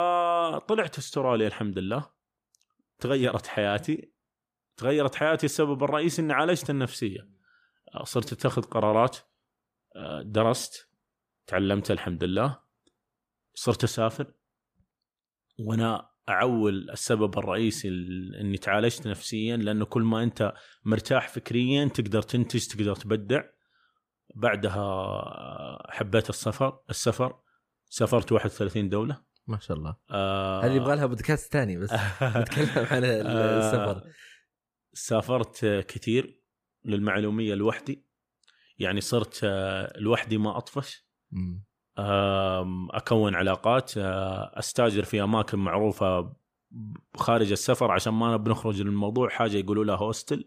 استراليا الحمد لله تغيرت حياتي تغيرت حياتي السبب الرئيسي اني عالجت النفسيه صرت اتخذ قرارات درست تعلمت الحمد لله صرت اسافر وانا اعول السبب الرئيسي اني تعالجت نفسيا لانه كل ما انت مرتاح فكريا تقدر تنتج تقدر تبدع بعدها حبيت السفر السفر سافرت 31 دولة ما شاء الله هذه أه يبغى لها بودكاست ثاني بس نتكلم عن السفر أه سافرت كثير للمعلومية لوحدي يعني صرت لوحدي ما اطفش أكون علاقات استاجر في أماكن معروفة خارج السفر عشان ما أنا بنخرج للموضوع حاجة يقولوا لها هوستل